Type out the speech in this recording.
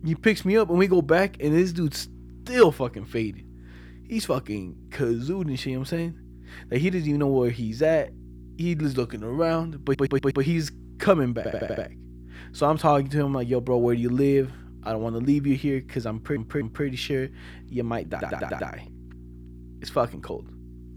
he picks me up and we go back, and this dude's still fucking faded. He's fucking kazooed and shit. You know what I'm saying that like he doesn't even know where he's at. He's looking around, but he's coming back. So I'm talking to him I'm like, "Yo, bro, where do you live? I don't want to leave you here because I'm pretty sure you might die. It's fucking cold."